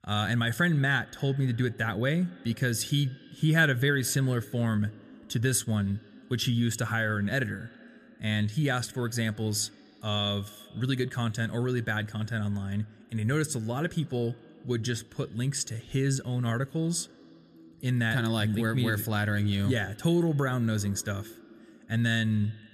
and my friend Matt told me to do it that way because he he had a very similar form to this one, which he used to hire an editor. And he asked for examples of really good content or really bad content online, and he noticed a lot of people would just put links to his own articles. In that kind of like, we're where flattering you, yeah, total brown nosing stuff. And then